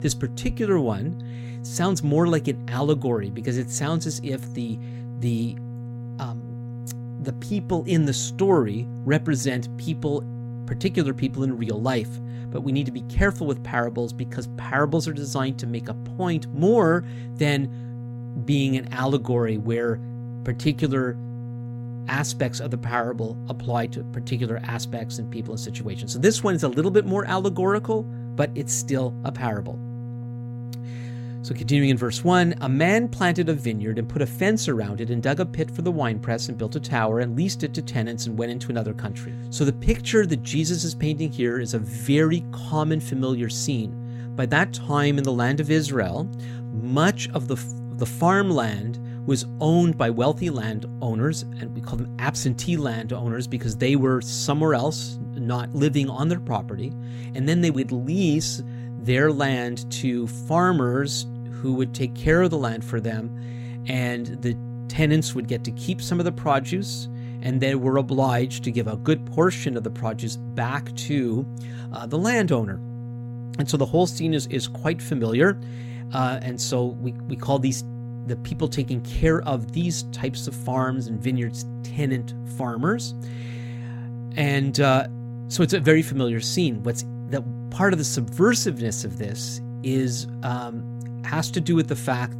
This particular one sounds more like an allegory because it sounds as if the the um, the people in the story represent people. Particular people in real life. But we need to be careful with parables because parables are designed to make a point more than being an allegory where particular aspects of the parable apply to particular aspects and people and situations. So this one is a little bit more allegorical, but it's still a parable. So, continuing in verse one, a man planted a vineyard and put a fence around it and dug a pit for the wine press and built a tower and leased it to tenants and went into another country. So, the picture that Jesus is painting here is a very common, familiar scene. By that time, in the land of Israel, much of the the farmland was owned by wealthy landowners, and we call them absentee landowners because they were somewhere else, not living on their property, and then they would lease their land to farmers. Who would take care of the land for them, and the tenants would get to keep some of the produce, and they were obliged to give a good portion of the produce back to uh, the landowner. And so the whole scene is is quite familiar. Uh, and so we we call these the people taking care of these types of farms and vineyards tenant farmers. And uh, so it's a very familiar scene. What's that part of the subversiveness of this is? Um, has to do with the fact